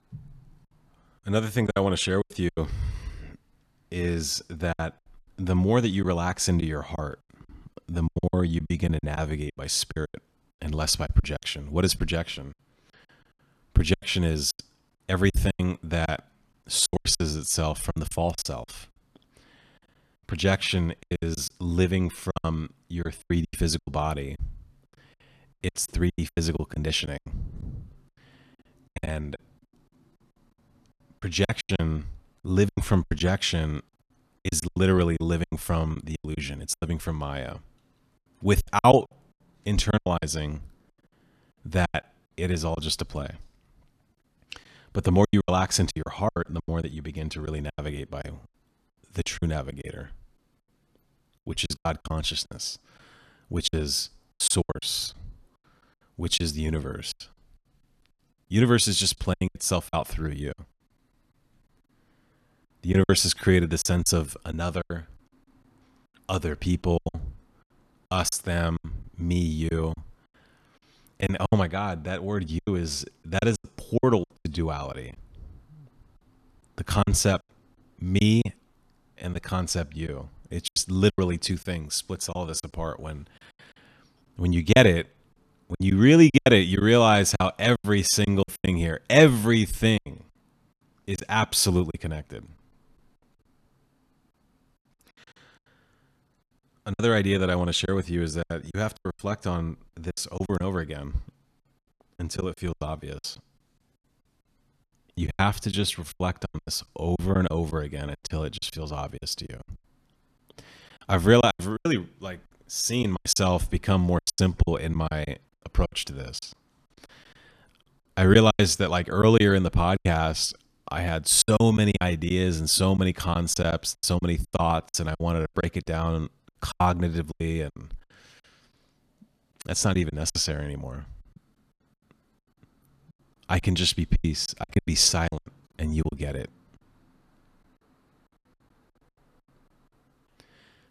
Another thing that I want to share with you is that the more that you relax into your heart, the more you begin to navigate by spirit and less by projection. What is projection? Projection is everything that sources itself from the false self. Projection is living from your 3D physical body, it's 3D physical conditioning. And Projection, living from projection, is literally living from the illusion. It's living from Maya without internalizing that it is all just a play. But the more you relax into your heart, the more that you begin to really navigate by the true navigator, which is God consciousness, which is Source, which is the universe. Universe is just playing itself out through you the universe has created the sense of another other people us them me you and oh my god that word you is that is a portal to duality the concept me and the concept you it's just literally two things splits all of this apart when when you get it when you really get it you realize how every single thing here everything is absolutely connected Another idea that I want to share with you is that you have to reflect on this over and over again until it feels obvious you have to just reflect on this over and over again until it just feels obvious to you I've real, I've really like seen myself become more simple in my approach to this I realized that like earlier in the podcast I had so many ideas and so many concepts and so many thoughts and I wanted to break it down Cognitively, and that's not even necessary anymore. I can just be peace. I can be silent, and you will get it.